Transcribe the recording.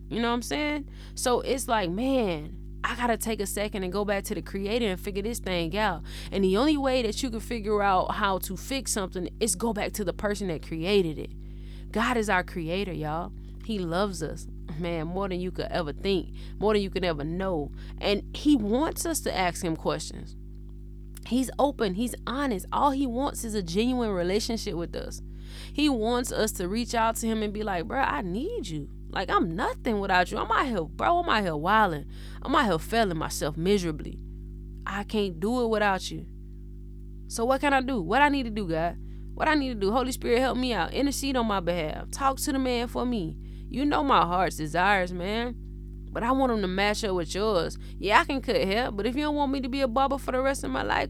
You know what I'm saying? So it's like, man, I got to take a second and go back to the creator and figure this thing out. And the only way that you can figure out how to fix something is go back to the person that created it. God is our creator, y'all. He loves us, man, more than you could ever think, more than you could ever know. And he wants us to ask him questions. He's open, he's honest. All he wants is a genuine relationship with us. He wants us to reach out to him and be like, bro, I need you. Like, I'm nothing without you. I'm out here, bro. I'm out here wilding. I'm out here failing myself miserably. I can't do it without you. So, what can I do? What I need to do, God? What I need to do? Holy Spirit, help me out. Intercede on my behalf. Talk to the man for me. You know my heart's desires, man, but I want them to match up with yours. Yeah, I can cut hair, but if you don't want me to be a barber for the rest of my